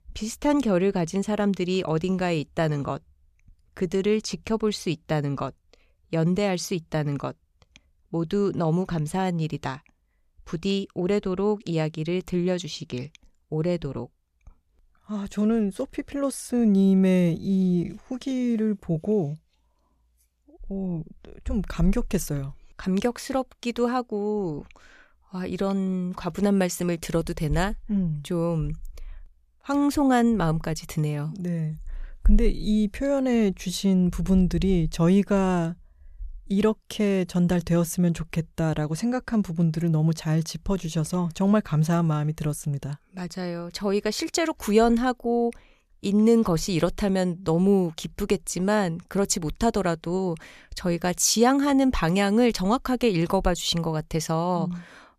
비슷한 결을 가진 사람들이 어딘가에 있다는 것, 그들을 지켜볼 수 있다는 것, 연대할 수 있다는 것, 모두 너무 감사한 일이다. 부디 오래도록 이야기를 들려주시길 오래도록 아 저는 소피필로스님의 이 후기를 보고 어~ 좀 감격했어요 감격스럽기도 하고 아 이런 과분한 말씀을 들어도 되나 음. 좀 황송한 마음까지 드네요 네 근데 이 표현에 주신 부분들이 저희가 이렇게 전달되었으면 좋겠다라고 생각한 부분들을 너무 잘 짚어주셔서 정말 감사한 마음이 들었습니다. 맞아요. 저희가 실제로 구현하고 있는 것이 이렇다면 너무 기쁘겠지만 그렇지 못하더라도 저희가 지향하는 방향을 정확하게 읽어봐 주신 것 같아서